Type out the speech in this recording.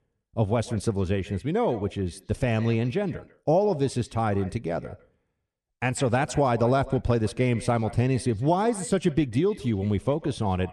of Western civilization as we know, which is the family and gender. All of this is tied in together. And so that's why the left will play this game simultaneously. Of why is it such a big deal to you when we focus on it?